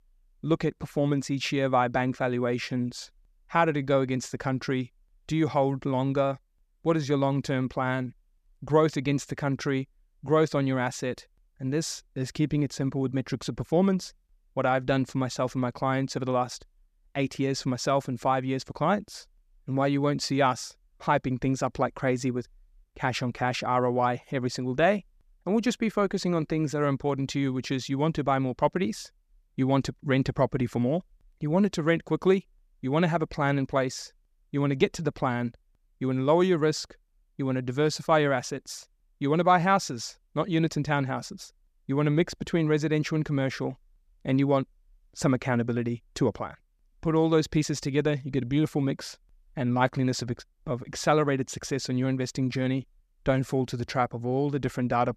Look at performance each year via bank valuations. How did it go against the country? Do you hold longer? What is your long term plan? Growth against the country, growth on your asset. And this is keeping it simple with metrics of performance. What I've done for myself and my clients over the last eight years for myself and five years for clients. And why you won't see us hyping things up like crazy with cash on cash ROI every single day. And we'll just be focusing on things that are important to you, which is you want to buy more properties, you want to rent a property for more. You want it to rent quickly, you want to have a plan in place, you want to get to the plan, you want to lower your risk, you want to diversify your assets, you want to buy houses, not units and townhouses. You want to mix between residential and commercial, and you want some accountability to a plan. Put all those pieces together, you get a beautiful mix and likeliness of ex- of accelerated success on your investing journey. Don't fall to the trap of all the different data